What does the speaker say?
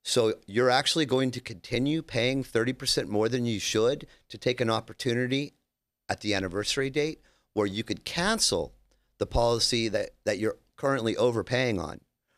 So, you're actually going to continue paying 30% more than you should to take an opportunity at the anniversary date where you could cancel the policy that, that you're currently overpaying on,